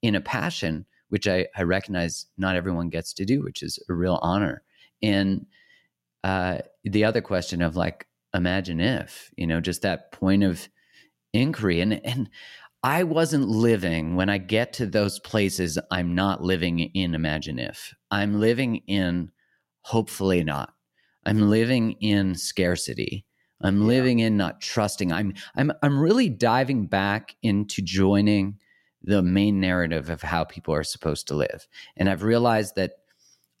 in a passion which i I recognize not everyone gets to do, which is a real honor and uh, the other question of like imagine if you know just that point of inquiry and and I wasn't living when I get to those places i'm not living in imagine if i'm living in hopefully not i'm living in scarcity i'm yeah. living in not trusting i'm i'm i'm really diving back into joining the main narrative of how people are supposed to live and i've realized that